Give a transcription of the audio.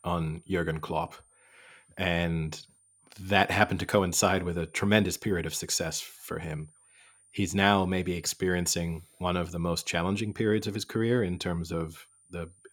on Jurgen Klopp, and that happened to coincide with a tremendous period of success for him. He's now maybe experiencing one of the most challenging periods of his career in terms of the